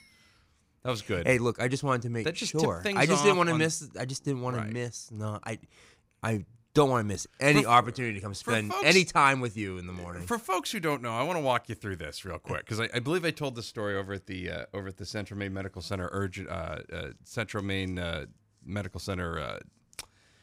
That was good. Hey, look, I just wanted to make that just sure. I just didn't want to miss. I just didn't want right. to miss. No, I, I don't want to miss any for, opportunity to come spend folks, any time with you in the morning. For folks who don't know, I want to walk you through this real quick because I, I believe I told the story over at the uh, over at the Central Maine Medical Center Urgent uh, uh, Central Maine uh, Medical Center uh,